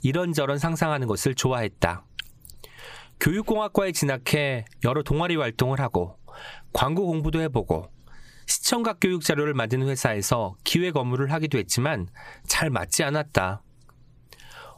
이런저런 상상하는 것을 좋아했다 교육공학과에 진학해 여러 동아리 활동을 하고 광고 공부도 해보고 시청각 교육자료를 만드는 회사에서 기획 업무를 하기도 했지만 잘 맞지 않았다